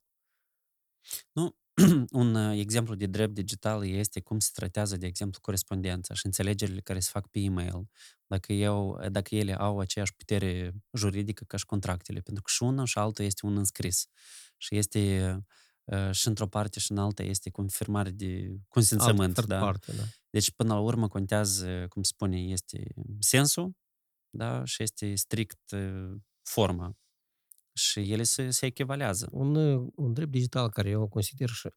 nu are o definiție de drept digital. Nu, un uh, exemplu de drept digital este cum se tratează, de exemplu, corespondența și înțelegerile care se fac pe e-mail dacă, eu, dacă ele au aceeași putere juridică ca și contractele, pentru că și una și alta este un înscris și este uh, și într-o parte și în alta este confirmare de consensământ. Altă da? parte, da. Da. Deci până la urmă contează cum spune, este sensul da? și este strict forma. Și ele se, se echivalează. Un, un, drept digital care eu consider și